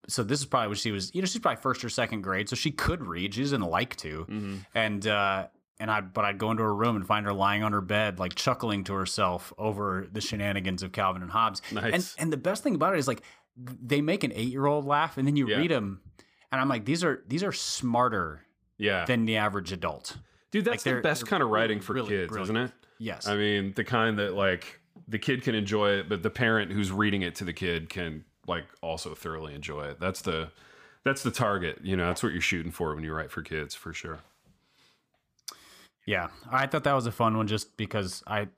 So, this is probably what she was, you know, she's probably first or second grade. So she could read. She doesn't like to. Mm-hmm. And, uh, and I, but I'd go into her room and find her lying on her bed, like chuckling to herself over the shenanigans of Calvin and Hobbes. Nice. And, and the best thing about it is like they make an eight year old laugh and then you yeah. read them. And I'm like, these are, these are smarter yeah. than the average adult. Dude, that's like, the they're, best they're kind of writing really, for really kids, brilliant. isn't it? Yes. I mean, the kind that like the kid can enjoy it, but the parent who's reading it to the kid can, like also thoroughly enjoy it that's the that's the target you know that's what you're shooting for when you write for kids for sure yeah i thought that was a fun one just because i